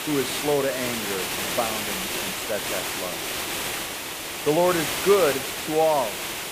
who is slow to anger and abounding in steadfast love. The Lord is good to all.